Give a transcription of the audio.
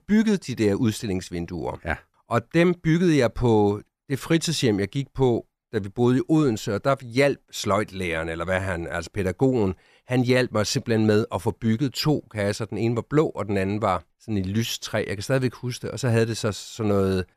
bygget de der udstillingsvinduer, ja. og dem byggede jeg på det fritidshjem, jeg gik på, da vi boede i Odense, og der hjalp sløjtlægeren, eller hvad han, altså pædagogen, han hjalp mig simpelthen med at få bygget to kasser. Den ene var blå, og den anden var sådan et lyst træ. Jeg kan stadigvæk huske det, og så havde det så sådan noget,